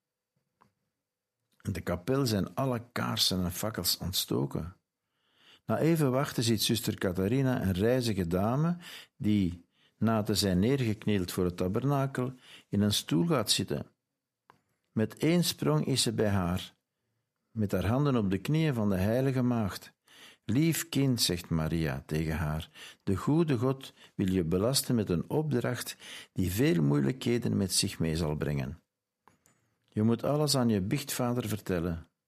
In de kapel zijn alle kaarsen en fakkels ontstoken. Na even wachten ziet zuster Catharina een reizige dame, die, na te zijn neergeknield voor het tabernakel, in een stoel gaat zitten. Met één sprong is ze bij haar, met haar handen op de knieën van de heilige maagd. Lief kind, zegt Maria tegen haar, de goede God wil je belasten met een opdracht die veel moeilijkheden met zich mee zal brengen. Je moet alles aan je bichtvader vertellen.